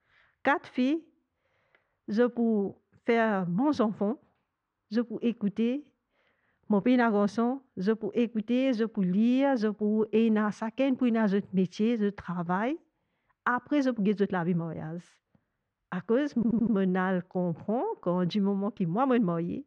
là, je suis filles. je suis temps, je suis là, je suis là, à NB, qui je Quatre filles, je peux je pour je peux écouter je je pour je pour écouter, je pour lire, je peux dans chacun je autre métier, je